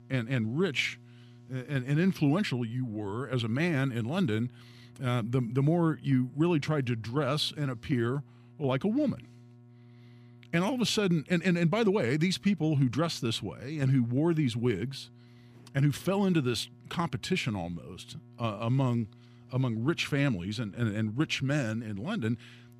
and, and rich and, and influential you were as a man in London, uh, the, the more you really tried to dress and appear like a woman. And all of a sudden, and, and, and by the way, these people who dressed this way and who wore these wigs and who fell into this competition almost uh, among among rich families and, and, and rich men in London,